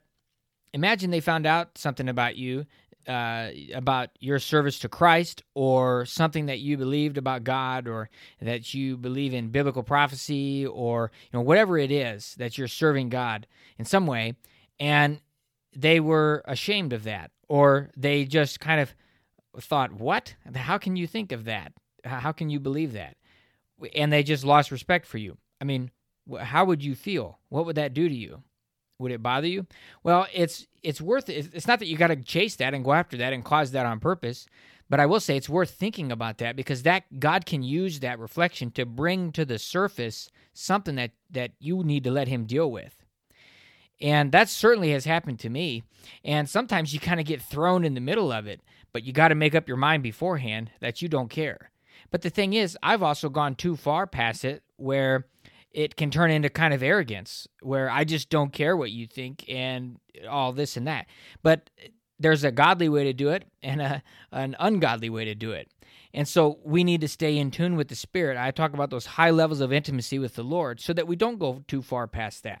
Imagine they found out something about you, uh, about your service to Christ, or something that you believed about God, or that you believe in biblical prophecy, or you know, whatever it is that you're serving God in some way, and they were ashamed of that, or they just kind of thought, What? How can you think of that? How can you believe that? And they just lost respect for you. I mean, how would you feel? What would that do to you? would it bother you well it's it's worth it. it's not that you got to chase that and go after that and cause that on purpose but i will say it's worth thinking about that because that god can use that reflection to bring to the surface something that that you need to let him deal with and that certainly has happened to me and sometimes you kind of get thrown in the middle of it but you got to make up your mind beforehand that you don't care but the thing is i've also gone too far past it where it can turn into kind of arrogance where I just don't care what you think and all this and that. But there's a godly way to do it and a, an ungodly way to do it. And so we need to stay in tune with the Spirit. I talk about those high levels of intimacy with the Lord so that we don't go too far past